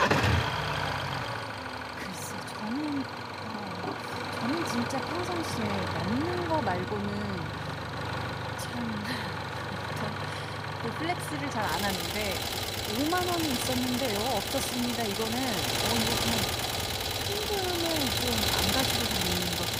글쎄, 저는, 어, 저는 진짜 평상시에 먹는 거 말고는 참, 그 어떤, 그 플렉스를 잘안 하는데 5만 원이 있었는데요 없었습니다. 이거는 어 이거 그냥 현금을 좀안 가지고 다니는